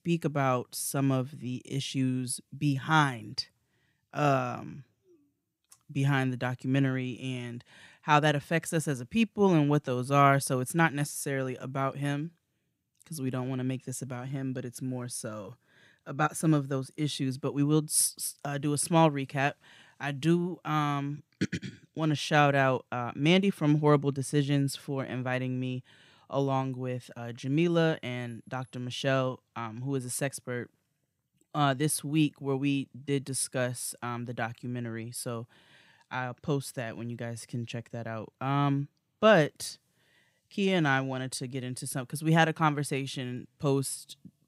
about some of the issues behind um, behind the documentary and how that affects us as a people and what those are. So it's not necessarily about him because we don't want to make this about him. But it's more so about some of those issues. But we will uh, do a small recap. I do um want to shout out uh, Mandy from Horrible Decisions for inviting me along with uh, Jamila and Dr. Michelle, um, who is a sexpert. Uh, this week where we did discuss um, the documentary so i'll post that when you guys can check that out Um, but kia and i wanted to get into some because we had a conversation post